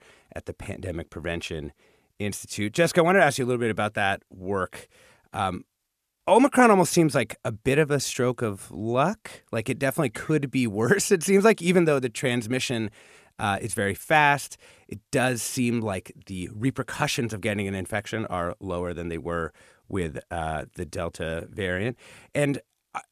at the Pandemic Prevention Institute. Jessica, I wanted to ask you a little bit about that work. Um, Omicron almost seems like a bit of a stroke of luck. Like it definitely could be worse. It seems like, even though the transmission uh, is very fast, it does seem like the repercussions of getting an infection are lower than they were with uh, the delta variant and